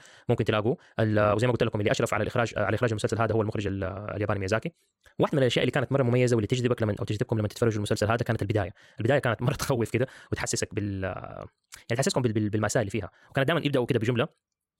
ممكن تلاقوه ال- وزي ما قلت لكم اللي اشرف على الاخراج على اخراج المسلسل هذا هو المخرج ال- الياباني ميزاكي واحدة من الأشياء اللي كانت مرة مميزة واللي تجذبك لمن أو تجذبكم لما تتفرجوا المسلسل هذا كانت البداية البداية كانت مرة تخوف كده وتحسسك بال يعني تحسسكم بال... بالمأساة اللي فيها وكانت دائما يبدأوا كده بجملة